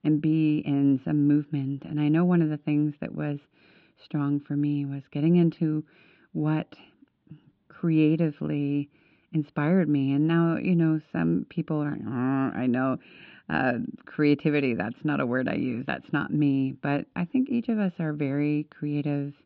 and be in some movement. And I know one of the things that was strong for me was getting into what creatively inspired me. And now, you know, some people are, oh, I know, uh, creativity, that's not a word I use. That's not me. But I think each of us are very creative